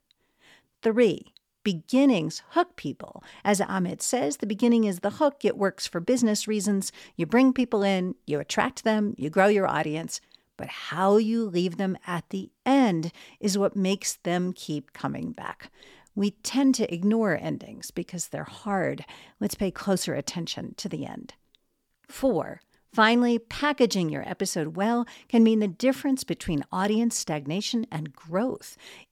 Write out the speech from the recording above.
Three, Beginnings hook people. As Ahmed says, the beginning is the hook. It works for business reasons. You bring people in, you attract them, you grow your audience. But how you leave them at the end is what makes them keep coming back. We tend to ignore endings because they're hard. Let's pay closer attention to the end. Four. Finally, packaging your episode well can mean the difference between audience stagnation and growth.